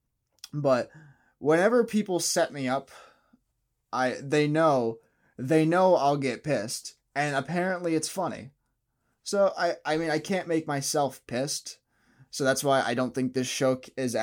But whenever people set me up, I they know they know I'll get pissed, and apparently it's funny so I, I mean i can't make myself pissed so that's why i don't think this show is